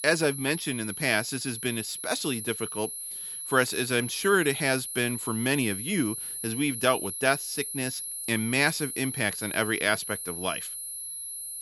As I've mentioned in the past, this has been especially difficult for us, as I'm sure it has been for many of you, as we've dealt with death, sickness, and massive impacts on every aspect of life.